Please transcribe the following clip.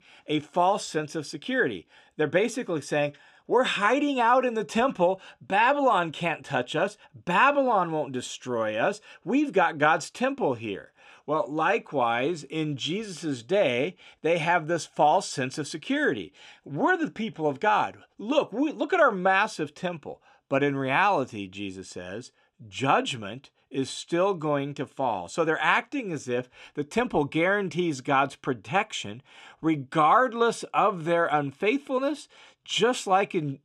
a false sense of security. They're basically saying, We're hiding out in the temple. Babylon can't touch us. Babylon won't destroy us. We've got God's temple here. Well, likewise, in Jesus' day, they have this false sense of security. We're the people of God. Look, we, look at our massive temple. But in reality, Jesus says, Judgment is still going to fall. So they're acting as if the temple guarantees God's protection regardless of their unfaithfulness, just like in